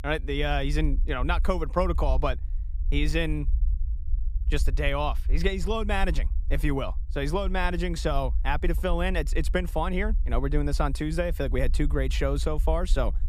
all right the uh, he's in you know not covid protocol but he's in just a day off. He's, he's load managing, if you will. So he's load managing. So happy to fill in. It's It's been fun here. You know, we're doing this on Tuesday. I feel like we had two great shows so far. So